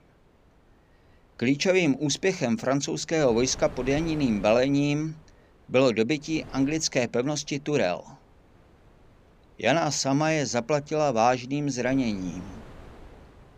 Klíčovým úspěchem francouzského vojska pod Janiným balením bylo dobití anglické pevnosti Turel. Jana sama je zaplatila vážným zraněním.